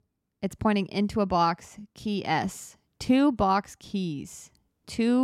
It's pointing into a box. Key S. Two box keys. Two